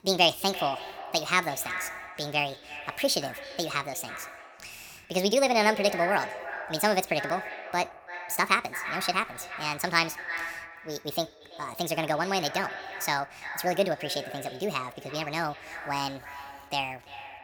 being very thankful that you have those things being very appreciative that you have those things because we do live in an unpredictable world i mean some of it's predictable but stuff happens you know shit happens and sometimes we, we think uh, things are going to go one way and they don't. so it's really good to appreciate the things that we do have because we never know when they're